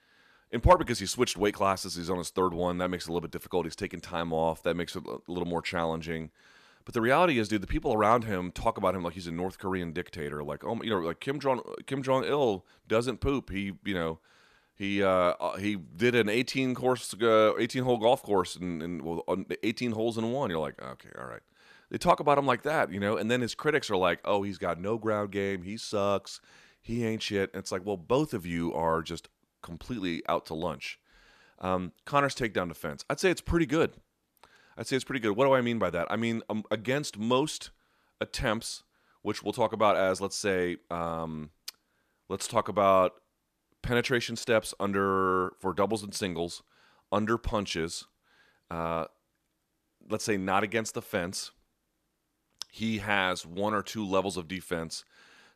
In part because he switched weight classes, he's on his third one. That makes it a little bit difficult. He's taking time off. That makes it a little more challenging. But the reality is, dude, the people around him talk about him like he's a North Korean dictator. Like, oh, my, you know, like Kim Jong Kim Jong Il doesn't poop. He, you know, he uh, he did an eighteen course, uh, eighteen hole golf course, and well, eighteen holes in one. You're like, okay, all right. They talk about him like that, you know. And then his critics are like, oh, he's got no ground game. He sucks. He ain't shit. And it's like, well, both of you are just completely out to lunch. Um, Connor's takedown defense, I'd say it's pretty good i'd say it's pretty good what do i mean by that i mean um, against most attempts which we'll talk about as let's say um, let's talk about penetration steps under for doubles and singles under punches uh, let's say not against the fence he has one or two levels of defense